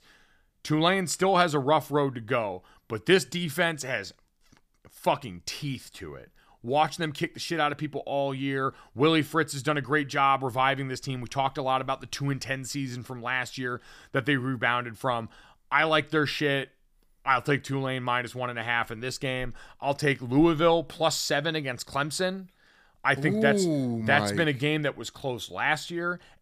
tulane still has a rough road to go but this defense has fucking teeth to it watching them kick the shit out of people all year willie fritz has done a great job reviving this team we talked a lot about the two and ten season from last year that they rebounded from I like their shit. I'll take Tulane minus one and a half in this game. I'll take Louisville plus seven against Clemson. I think Ooh, that's that's Mike. been a game that was close last year.